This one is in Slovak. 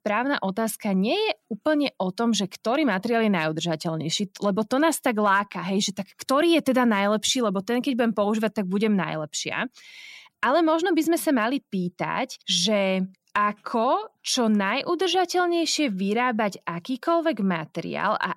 otázka nie je úplne o tom, že ktorý materiál je najudržateľnejší, lebo to nás tak láka, hej, že tak ktorý je teda najlepší, lebo ten keď budem používať, tak budem najlepšia. Ale možno by sme sa mali pýtať, že ako čo najudržateľnejšie vyrábať akýkoľvek materiál a